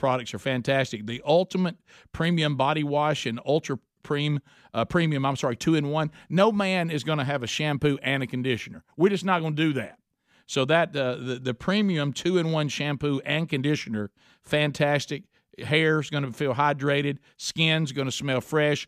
are fantastic the ultimate premium body wash and ultra preem, uh, premium i'm sorry two in one no man is going to have a shampoo and a conditioner we're just not going to do that so that uh, the, the premium two-in-one shampoo and conditioner, fantastic. Hair is going to feel hydrated. skin's going to smell fresh.